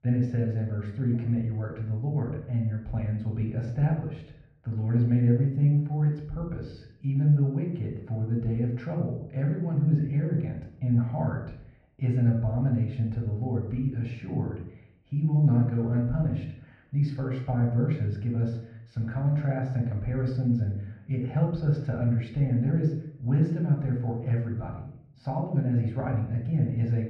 Then it says in verse 3 Commit your work to the Lord, and your plans will be established. The Lord has made everything for its purpose, even the wicked for the day of trouble. Everyone who is arrogant in heart is an abomination to the Lord. Be assured, he will not go unpunished. These first five verses give us some contrasts and comparisons, and it helps us to understand there is wisdom out there for everybody. Solomon, as he's writing, again, is a